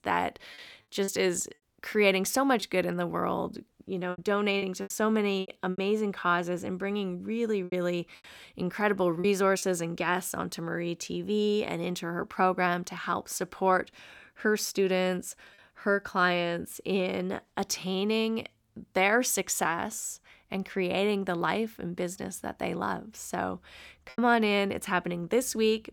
that just is creating so much good in the world, you know, donating to so many amazing causes and bringing really, really incredible resources and guests onto Marie TV and into her program to help support her students, her clients in attaining their success and creating the life and business that they love. So come on in. It's happening this week.